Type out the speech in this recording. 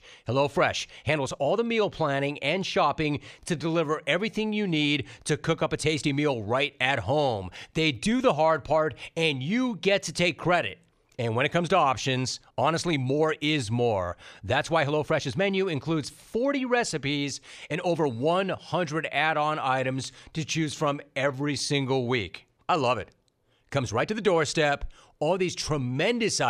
HelloFresh handles all the meal planning and shopping to deliver everything you need to cook up a tasty meal right at home. They do the hard part, and you get to take credit. And when it comes to options, honestly, more is more. That's why HelloFresh's menu includes forty recipes and over one hundred add-on items to choose from every single week. I love it. Comes right to the doorstep. All these tremendous